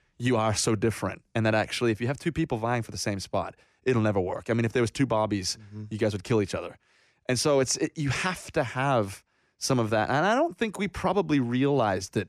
you are so different and that actually if you have two people vying for the same spot it'll never work i mean if there was two bobbies mm-hmm. you guys would kill each other and so it's it, you have to have some of that and i don't think we probably realized it